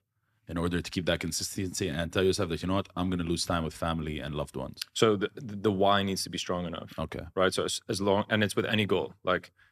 in order to keep that consistency and tell yourself that, you know what, I'm going to lose time with family and loved ones? So, the, the, the why needs to be strong enough. Okay. Right. So, as long, and it's with any goal. Like,